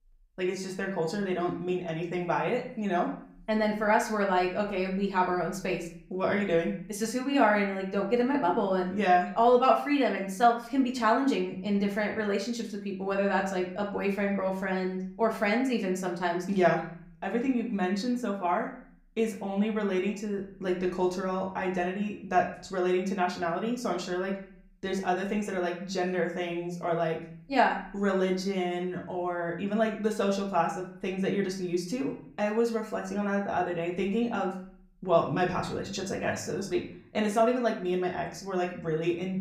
like it's just their culture they don't mean anything by it you know and then for us we're like okay we have our own space what are you doing this is who we are and like don't get in my bubble and yeah all about freedom and self can be challenging in different relationships with people whether that's like a boyfriend girlfriend or friends even sometimes yeah everything you've mentioned so far is only relating to like the cultural identity that's relating to nationality so i'm sure like there's other things that are like gender things or like yeah. Religion or even like the social class of things that you're just used to. I was reflecting on that the other day, thinking of, well, my past relationships, I guess, so to speak. And it's not even like me and my ex were like really in